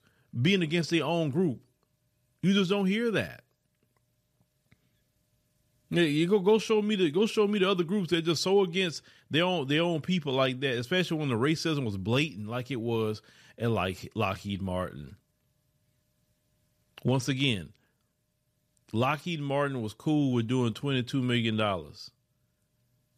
being against their own group you just don't hear that. Yeah, you go, go show me the go show me the other groups that are just so against their own their own people like that especially when the racism was blatant like it was and like lockheed martin once again lockheed martin was cool with doing $22 million